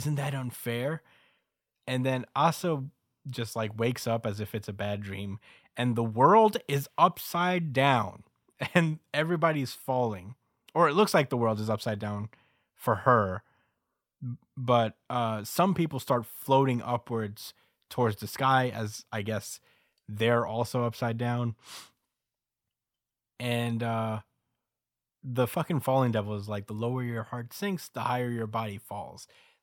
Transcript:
that unfair? And then Asa just like wakes up as if it's a bad dream and the world is upside down. And everybody's falling. Or it looks like the world is upside down for her. But uh some people start floating upwards towards the sky as I guess they're also upside down. And uh, the fucking falling devil is like, the lower your heart sinks, the higher your body falls.